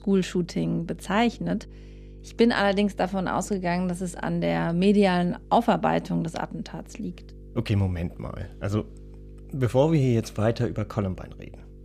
bezeichnet. Ich bin allerdings davon ausgegangen, dass es an der medialen Aufarbeitung des Attentats liegt. Okay, Moment mal. Also, bevor wir hier jetzt weiter über Columbine reden.